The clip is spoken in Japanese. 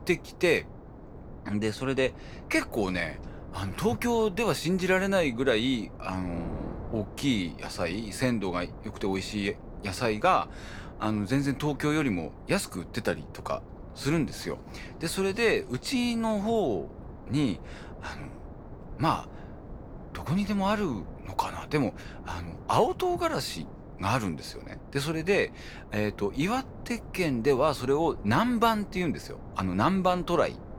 てきて、で、それで、結構ね、東京では信じられないぐらい、あの、大きい野菜、鮮度が良くて美味しい野菜が、あの、全然東京よりも安く売ってたりとか、するんですよ。で、それで、うちの方に、あの、まあ、どこにでもあるのかな。でも、あの、青唐辛子があるんですよね。で、それで、えっ、ー、と、岩手県ではそれを南蛮って言うんですよ。あの、南蛮トライ